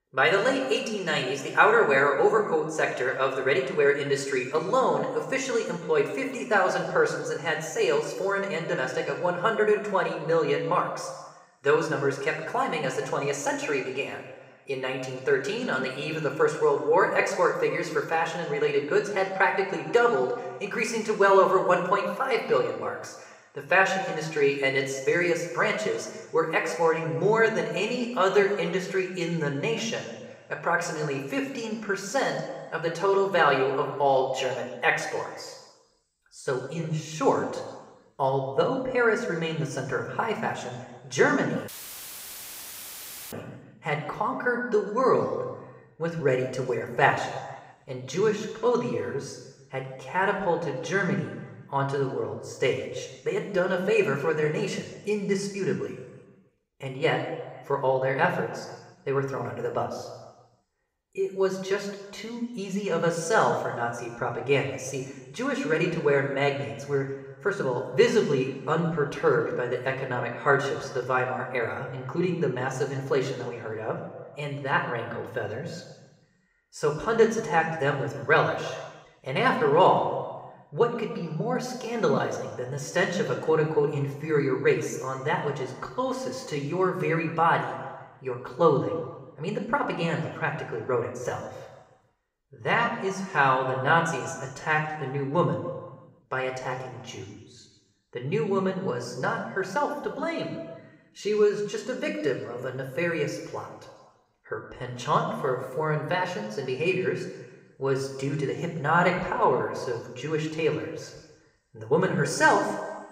By the late 1890s the outerwear or overcoat sector of the ready-to-wear industry alone officially employed 50,000 persons and had sales foreign and domestic of 120 million marks. Those numbers kept climbing as the 20th century began. In 1913 on the eve of the First World War export figures for fashion and related goods had practically doubled, increasing to well over 1.5 billion marks. The fashion industry and its various branches were exporting more than any other industry in the nation, approximately 15% of the total value of all German exports. So, in short, although Paris remained the center of high fashion, Germany had conquered the world with ready to wear fashion, and Jewish clothiers had catapulted Germany. Onto the world stage. They had done a favor for their nation, indisputably. And yet, for all their efforts, they were thrown under the bus. It was just too easy of a sell for Nazi propagandists. See, Jewish ready to wear magnates were, first of all, visibly unperturbed by the economic hardships of the Weimar era, including the massive inflation that we heard of, and that rankled feathers. So pundits attacked them with relish. And after all, what could be more scandalizing than the stench of a quote unquote inferior race on that which is closest to your very body, your clothing? I mean, the propaganda practically wrote itself. That is how the Nazis attacked the new woman by attacking Jews. The new woman was not herself to blame. She was just a victim of a nefarious plot. Her penchant for foreign fashions and behaviors. Was due to the hypnotic powers of Jewish tailors. And the woman herself